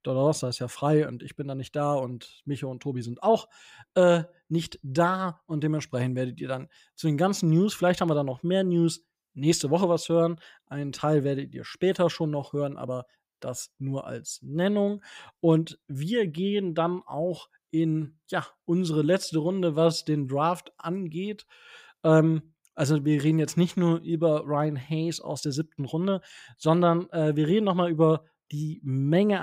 da ist ja frei und ich bin da nicht da und Micha und Tobi sind auch äh, nicht da und dementsprechend werdet ihr dann zu den ganzen News, vielleicht haben wir dann noch mehr News, nächste Woche was hören. Einen Teil werdet ihr später schon noch hören, aber das nur als Nennung. Und wir gehen dann auch in, ja, unsere letzte Runde, was den Draft angeht. Ähm, also wir reden jetzt nicht nur über Ryan Hayes aus der siebten Runde, sondern äh, wir reden noch mal über die Menge